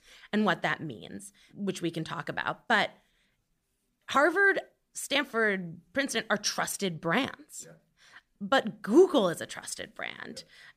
and what that means, which we can talk about. But Harvard, Stanford, Princeton are trusted brands. Yeah. But Google is a trusted brand.